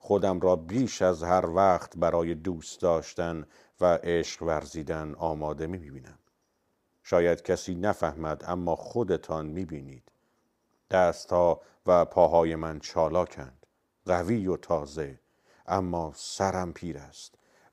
خودم را بیش از هر وقت برای دوست داشتن و عشق ورزیدن آماده می بینم. شاید کسی نفهمد اما خودتان می بینید. دست ها و پاهای من چالاکند. قوی و تازه. اما سرم پیر است.